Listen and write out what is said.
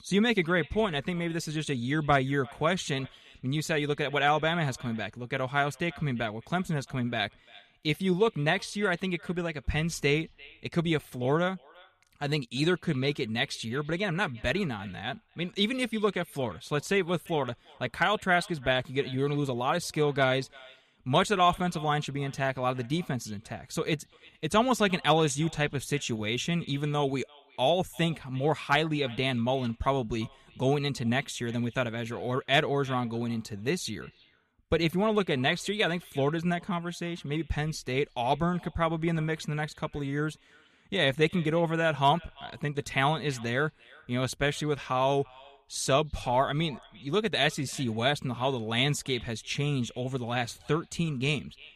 So, you make a great point. I think maybe this is just a year by year question. When you say you look at what Alabama has coming back, look at Ohio State coming back, what Clemson has coming back. If you look next year, I think it could be like a Penn State, it could be a Florida. I think either could make it next year, but again, I'm not betting on that. I mean, even if you look at Florida, so let's say with Florida, like Kyle Trask is back, you get you're going to lose a lot of skill guys. Much of that offensive line should be intact. A lot of the defense is intact, so it's it's almost like an LSU type of situation. Even though we all think more highly of Dan Mullen probably going into next year than we thought of Ed Orgeron going into this year. But if you want to look at next year, yeah, I think Florida's in that conversation. Maybe Penn State, Auburn could probably be in the mix in the next couple of years. Yeah, if they can get over that hump, I think the talent is there. You know, especially with how subpar I mean, you look at the SEC West and how the landscape has changed over the last thirteen games.